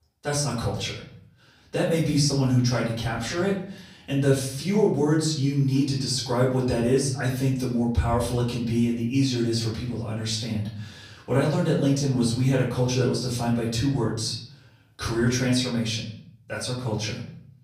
That's not culture. That may be someone who tried to capture it. And the fewer words you need to describe what that is, I think the more powerful it can be and the easier it is for people to understand. What I learned at LinkedIn was we had a culture that was defined by two words: career transformation. That's our culture.